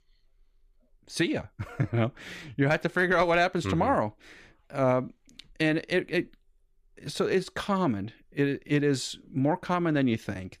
see ya. you have to figure out what happens mm-hmm. tomorrow, um, and it, it. So it's common. It, it is more common than you think